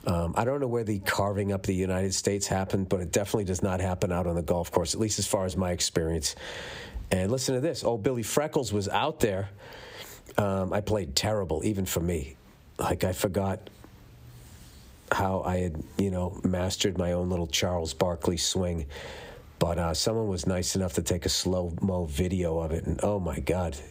Um, I don't know where the carving up the United States happened, but it definitely does not happen out on the golf course. At least as far as my experience. And listen to this. Old Billy Freckles was out there. Um, I played terrible, even for me. Like I forgot. How I had, you know, mastered my own little Charles Barkley swing, but uh, someone was nice enough to take a slow mo video of it. And oh my god,